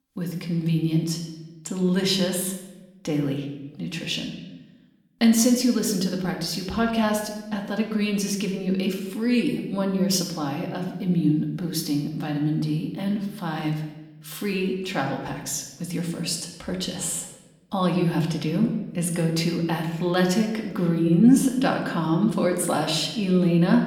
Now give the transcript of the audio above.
with convenient, delicious daily nutrition. And since you listen to the Practice You podcast, Athletic Greens is giving you a free one year supply of immune boosting vitamin D and five. Free travel packs with your first purchase. All you have to do is go to athleticgreens.com forward slash Elena.